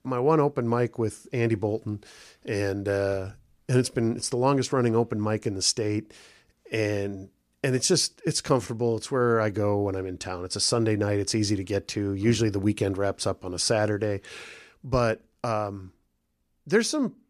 my one open mic with andy bolton and uh and it's been it's the longest running open mic in the state and and it's just it's comfortable it's where i go when i'm in town it's a sunday night it's easy to get to usually the weekend wraps up on a saturday but um there's some